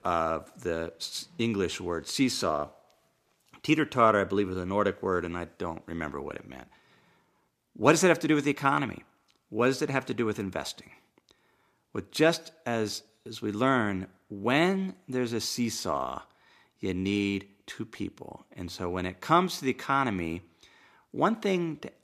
of the English word seesaw. Teeter totter, I believe, was a Nordic word, and I don't remember what it meant. What does it have to do with the economy? What does it have to do with investing? Well just as, as we learn, when there's a seesaw, you need two people. And so when it comes to the economy, one thing to